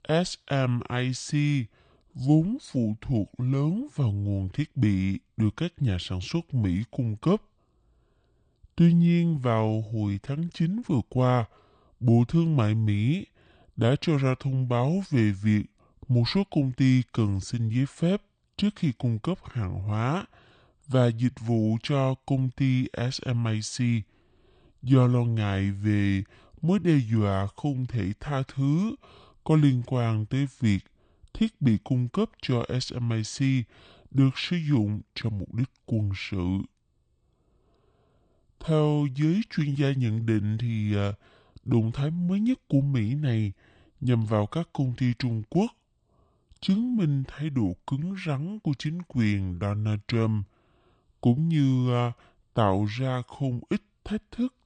SMIC vốn phụ thuộc lớn vào nguồn thiết bị được các nhà sản xuất Mỹ cung cấp. Tuy nhiên, vào hồi tháng 9 vừa qua, Bộ Thương mại Mỹ đã cho ra thông báo về việc một số công ty cần xin giấy phép trước khi cung cấp hàng hóa và dịch vụ cho công ty SMIC do lo ngại về mối đe dọa không thể tha thứ có liên quan tới việc thiết bị cung cấp cho SMIC được sử dụng cho mục đích quân sự. Theo giới chuyên gia nhận định, thì động thái mới nhất của Mỹ này nhằm vào các công ty Trung Quốc, chứng minh thái độ cứng rắn của chính quyền Donald Trump, cũng như tạo ra không ít thách thức